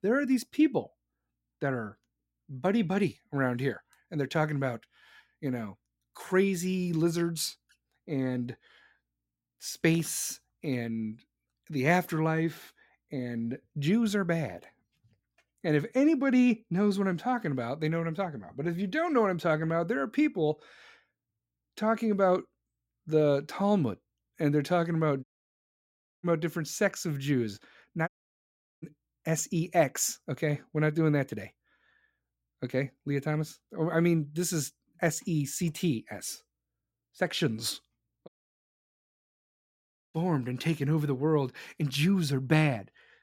There are these people that are buddy-buddy around here. And they're talking about, you know, crazy lizards and space and the afterlife and Jews are bad. And if anybody knows what I'm talking about, they know what I'm talking about. But if you don't know what I'm talking about, there are people talking about. The Talmud, and they're talking about talking about different sects of Jews, not in S E X. Okay, we're not doing that today. Okay, Leah Thomas. Or, I mean, this is S E C T S sections of conformed and taken over the world, and Jews are bad.